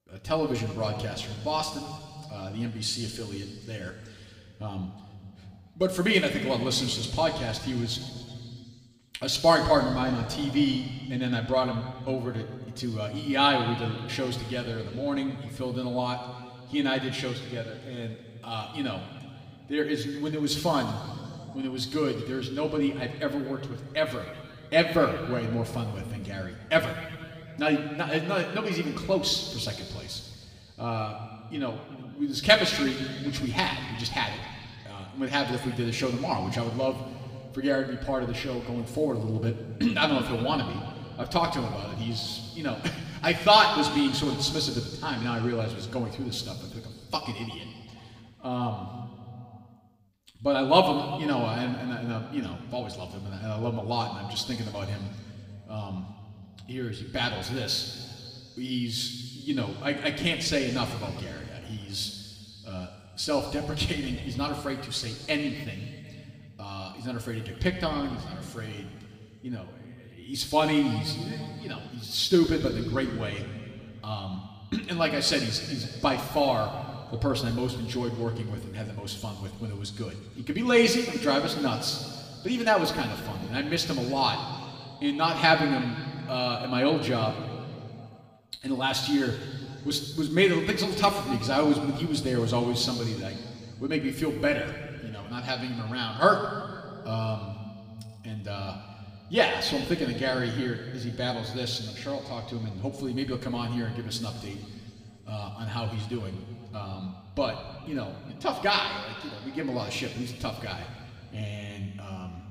a television broadcaster in Boston, uh, the NBC affiliate there. Um, but for me, and I think a lot of listeners to this podcast, he was a sparring partner of mine on TV, and then I brought him over to to uh, EEI where we did shows together in the morning. He filled in a lot. He and I did shows together, and uh, you know, there is when it was fun, when it was good. There is nobody I've ever worked with ever ever who i had more fun with than gary ever now not, not, nobody's even close for second place uh you know with his chemistry which we had we just had it uh and we'd have it if we did a show tomorrow which i would love for gary to be part of the show going forward a little bit i don't know if he'll want to be i've talked to him about it he's you know i thought was being sort of dismissive at the time and now i realize I was going through this stuff i feel like a fucking idiot um but I love him, you know, and and, and I, you know, I've always loved him, and I, and I love him a lot. And I'm just thinking about him um, here as he battles this. He's, you know, I, I can't say enough about Gary. Yet. He's uh, self deprecating. He's not afraid to say anything. Uh, he's not afraid to get picked on. He's not afraid, you know, he's funny. He's, you know, he's stupid, but in a great way. Um, and like I said, he's he's by far the person i most enjoyed working with and had the most fun with when it was good he could be lazy and it would drive us nuts but even that was kind of funny and i missed him a lot and not having him uh, in my old job in the last year was, was made things a little tougher for me because i always when he was there was always somebody that I, would make me feel better you know and not having him around hurt um, and uh, yeah so i'm thinking of gary here as he battles this and i'm sure i'll talk to him and hopefully maybe he'll come on here and give us an update uh, on how he's doing um, but you know, he's a tough guy. Like, you know, we give him a lot of shit, but he's a tough guy. And um